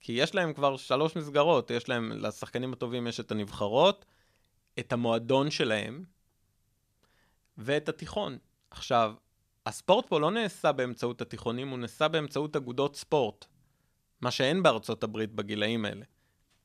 כי יש להם כבר שלוש מסגרות, יש להם, לשחקנים הטובים יש את הנבחרות, את המועדון שלהם, ואת התיכון. עכשיו, הספורט פה לא נעשה באמצעות התיכונים, הוא נעשה באמצעות אגודות ספורט. מה שאין בארצות הברית בגילאים האלה.